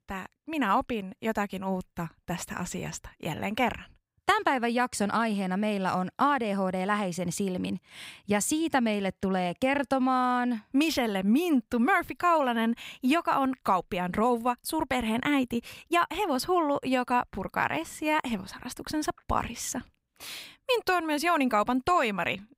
minä opin jotakin uutta tästä asiasta jälleen kerran. Tämän päivän jakson aiheena meillä on ADHD-läheisen silmin. Ja siitä meille tulee kertomaan... Michelle Mintu Murphy Kaulanen, joka on kauppian rouva, suurperheen äiti ja hevoshullu, joka purkaa ressiä hevosarastuksensa parissa. Mintu on myös jouninkaupan toimari,